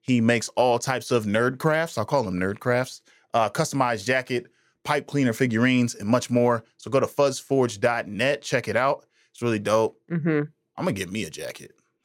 he makes all types of nerd crafts I'll call them nerd crafts uh, customized jacket pipe cleaner figurines and much more so go to Fuzzforge.net check it out it's really dope mm-hmm. I'm gonna get me a jacket